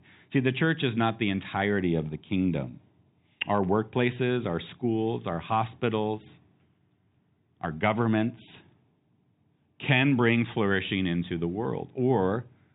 See, the church is not the entirety of the kingdom. Our workplaces, our schools, our hospitals, our governments can bring flourishing into the world, or